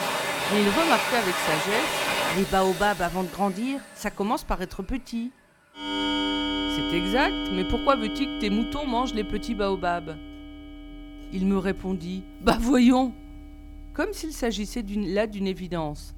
Mais il remarqua avec sagesse Les baobabs, avant de grandir, ça commence par être petit. C'est exact, mais pourquoi veux-tu que tes moutons mangent les petits baobabs Il me répondit Bah voyons Comme s'il s'agissait d'une, là d'une évidence.